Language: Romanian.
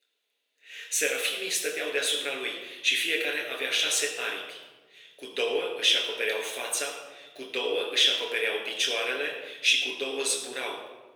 Serafimii stăteau deasupra lui și fiecare avea șase aripi. Cu două își acopereau fața, cu două își acopereau picioarele și cu două zburau.